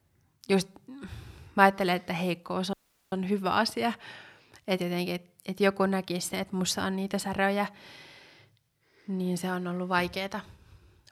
just mä ajattelen, että heikkous on hyvä asia. Että jotenkin, että et joku näkisi se, että musta on niitä säröjä, niin se on ollut vaikeaa.